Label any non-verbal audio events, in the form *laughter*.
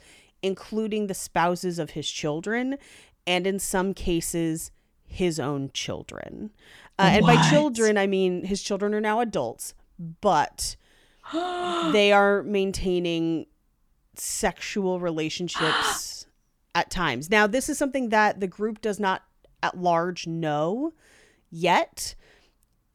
including the spouses of his children and in some cases his own children uh, and what? by children, I mean his children are now adults, but *gasps* they are maintaining sexual relationships *gasps* at times. Now, this is something that the group does not at large know yet.